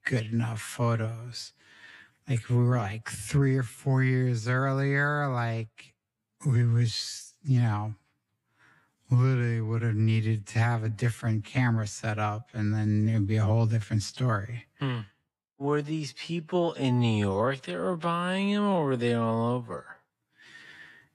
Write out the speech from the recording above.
good enough photos like if we were like three or four years earlier like we was you know literally would have needed to have a different camera set up and then it'd be a whole different story hmm. were these people in new york that were buying them or were they all over